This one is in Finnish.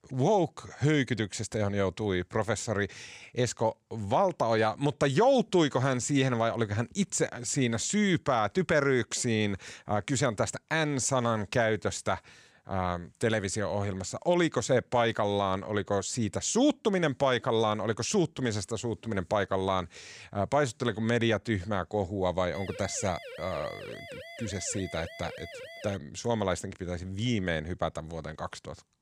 woke höykytyksestä johon joutui professori Esko Valtaoja. Mutta joutuiko hän siihen vai oliko hän itse siinä syypää typeryyksiin? Kyse on tästä n-sanan käytöstä televisio-ohjelmassa, oliko se paikallaan, oliko siitä suuttuminen paikallaan, oliko suuttumisesta suuttuminen paikallaan, Paisutteleeko media tyhmää kohua vai onko tässä kyse siitä, että, että suomalaistenkin pitäisi viimein hypätä vuoteen